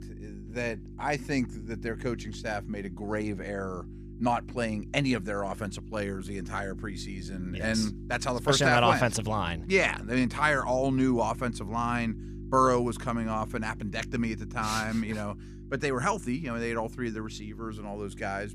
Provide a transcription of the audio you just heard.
that i think that their coaching staff made a grave error not playing any of their offensive players the entire preseason. Yes. And that's how the Especially first time offensive line. Yeah, the entire all new offensive line. Burrow was coming off an appendectomy at the time, you know, but they were healthy. You know, they had all three of the receivers and all those guys.